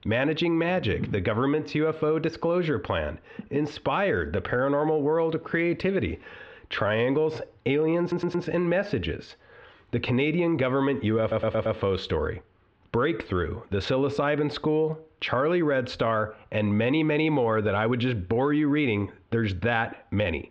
Managing Magic, The Government's UFO Disclosure Plan, Inspired, The Paranormal World of Creativity, Triangles, Aliens, and Messages, The Canadian Government UFO Story, Breakthrough, The Psilocybin School, Charlie Red Star, and many, many more that I would just bore you reading. There's that many.